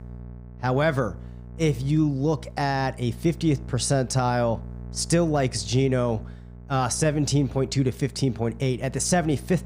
However, if you look at a 50th percentile, still likes Gino, uh, 17.2 to 15.8. At the 75th